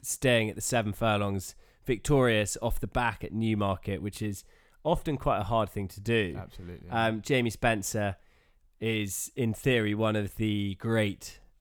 staying at the seven furlongs, victorious off the back at Newmarket, which is often quite a hard thing to do. Absolutely. Um, Jamie Spencer is in theory one of the great